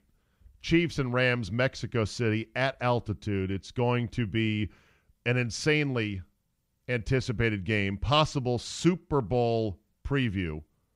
chiefs and rams mexico city at altitude it's going to be an insanely anticipated game possible super bowl preview